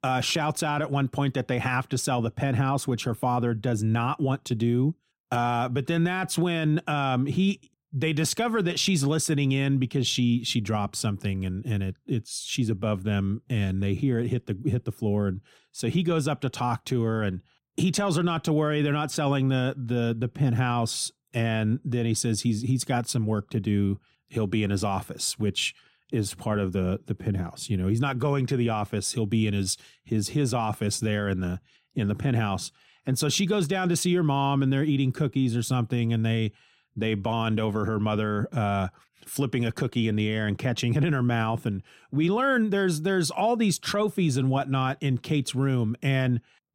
uh, shouts out at one point that they have to sell the penthouse, which her father does not want to do. Uh, but then that's when um, he they discover that she's listening in because she she dropped something and and it it's she's above them and they hear it hit the hit the floor. And so he goes up to talk to her and he tells her not to worry, they're not selling the the, the penthouse. And then he says he's he's got some work to do. He'll be in his office, which is part of the, the penthouse. You know, he's not going to the office. He'll be in his, his, his office there in the, in the penthouse. And so she goes down to see her mom and they're eating cookies or something. And they, they bond over her mother, uh, flipping a cookie in the air and catching it in her mouth. And we learn there's, there's all these trophies and whatnot in Kate's room and